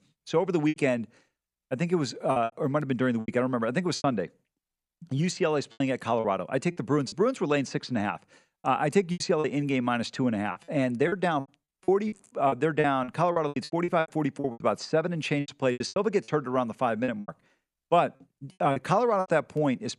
So over the weekend, I think it was, uh, or it might have been during the week, I don't remember, I think it was Sunday, UCLA's playing at Colorado. I take the Bruins. The Bruins were laying six and a half. Uh, I take UCLA in game minus two and a half, and they're down forty. Uh, they're down. Colorado leads 45, 44 with about seven and change to play. De Silva gets hurt around the five minute mark, but uh, Colorado at that point is